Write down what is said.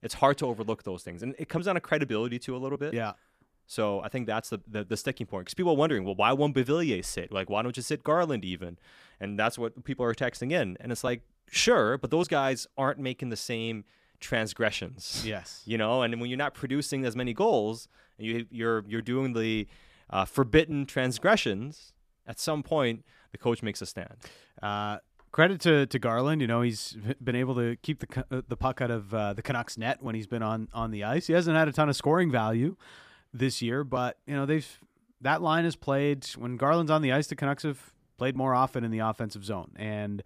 it's hard to overlook those things and it comes down to credibility too a little bit yeah so I think that's the, the, the sticking point because people are wondering, well, why won't Bevilier sit? Like, why don't you sit Garland even? And that's what people are texting in, and it's like, sure, but those guys aren't making the same transgressions. Yes, you know, and when you're not producing as many goals you, you're you're doing the uh, forbidden transgressions, at some point the coach makes a stand. Uh, credit to, to Garland, you know, he's been able to keep the the puck out of uh, the Canucks' net when he's been on, on the ice. He hasn't had a ton of scoring value. This year, but you know they've that line has played when Garland's on the ice. The Canucks have played more often in the offensive zone, and